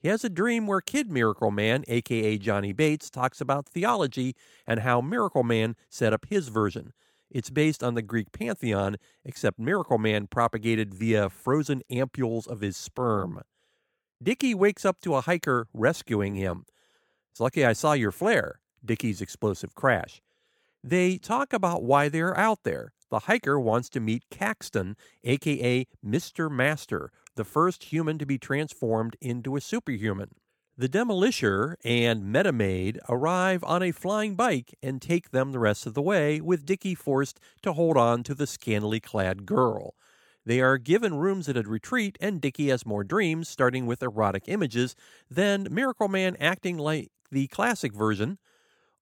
has a dream where Kid Miracle Man, aka Johnny Bates, talks about theology and how Miracle Man set up his version. It's based on the Greek pantheon except Miracle Man propagated via frozen ampules of his sperm. Dicky wakes up to a hiker rescuing him. "It's lucky I saw your flare." Dicky's explosive crash. They talk about why they're out there. The hiker wants to meet Caxton, aka Mr. Master. The first human to be transformed into a superhuman, the Demolisher and meta arrive on a flying bike and take them the rest of the way. With Dicky forced to hold on to the scantily clad girl, they are given rooms at a retreat. And Dicky has more dreams, starting with erotic images, then Miracle Man acting like the classic version.